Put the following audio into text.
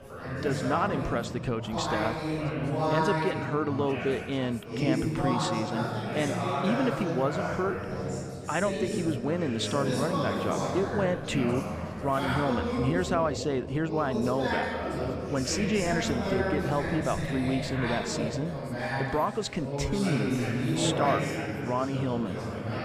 does not impress the coaching staff, ends up getting hurt a little bit in camp and preseason, and even if he wasn't hurt, I don't think he was winning the starting running back job. It went to Ronnie Hillman. And here's how I say here's why I know that. When CJ Anderson did get healthy about 3 weeks into that season, the Broncos continued to start Ronnie Hillman